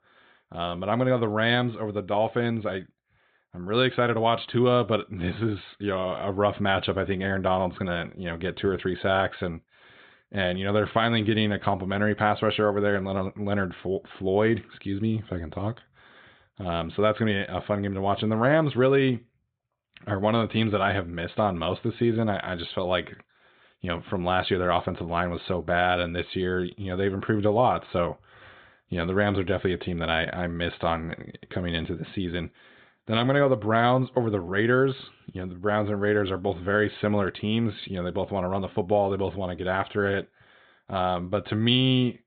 Um, but I'm going to go the Rams over the Dolphins. I I'm really excited to watch Tua, but this is, you know, a rough matchup. I think Aaron Donald's going to, you know, get two or three sacks. And, and you know, they're finally getting a complimentary pass rusher over there. And Leonard Floyd, excuse me, if I can talk. Um, so that's going to be a fun game to watch. And the Rams really are one of the teams that I have missed on most this season. I, I just felt like, you know, from last year, their offensive line was so bad. And this year, you know, they've improved a lot. So, you know, the Rams are definitely a team that I, I missed on coming into the season. Then I'm going to go the Browns over the Raiders. You know, the Browns and Raiders are both very similar teams. You know, they both want to run the football, they both want to get after it. Um, but to me,